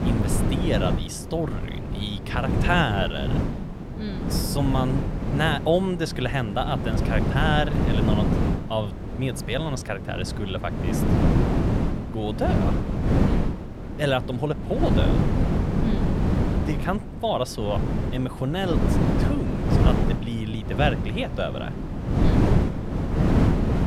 investerad i storyn, i karaktärer. Mm. Mm. Som man, när om det skulle hända att ens karaktär, eller någon av medspelarnas karaktärer skulle faktiskt gå dö. Mm. Eller att de håller på att dö. Mm. Det kan vara så emotionellt tungt att det blir lite verklighet över det. Mm.